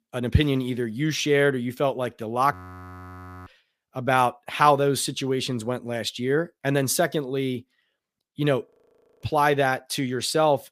an opinion either you shared or you felt like the locker about how those situations went last year? And then, secondly, you know, apply that to yourself